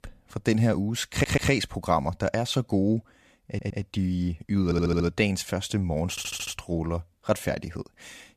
fra den her uges kredsprogrammer, der er så gode, at de yder dagens første morgenstråler retfærdighed.